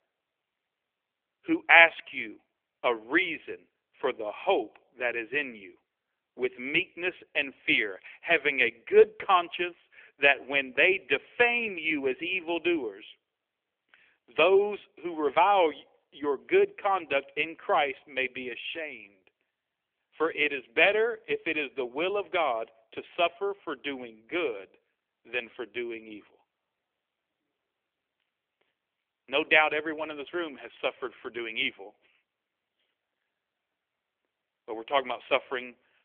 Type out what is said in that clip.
who asks you. A reason for the hope that is in you, with meekness and fear, having a good conscience that when they defame you as evildoers, those who revile your good conduct in Christ may be ashamed. For it is better, if it is the will of God, to suffer for doing good than for doing evil. No doubt everyone in this room has suffered for doing evil. But well, we're talking about suffering